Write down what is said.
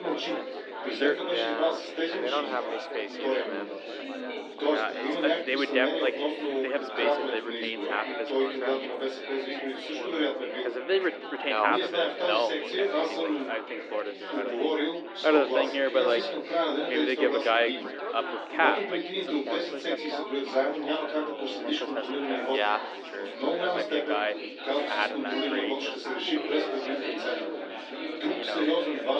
Dessert. Yeah. And they don't have any space either, man. Yeah, it's they would def like would they have space if they retain half of his contract? Cuz if they re- retain no. half of it, no, okay. See, like I think Florida's just out of out of the thing here, but like maybe they give a guy up with cap. Like doesn't Hornquist have cap? Hornquist has some cap on. Yeah. Him, I'm pretty sure. That might be a guy to add in that trade just to, so it goes through. You know.